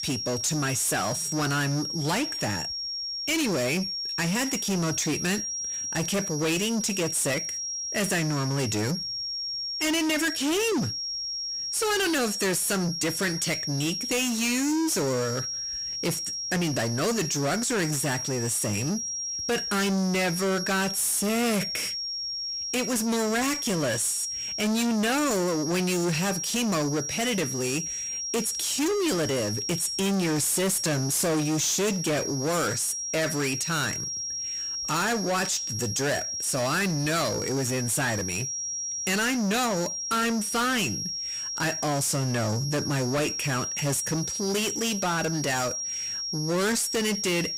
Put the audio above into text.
people to myself when I'm like that. Anyway, I had the chemo treatment. I kept waiting to get sick, as I normally do, and it never came. So I don't know if there's some different technique they use, or if I mean, I know the drugs are exactly the same, but I never got sick. It was miraculous. And you know, when you have chemo repetitively, it's cumulative. It's in your system, so you should get worse every time. I watched the drip, so I know it was inside of me, and I know I'm fine. I also know that my white count has completely bottomed out worse than it did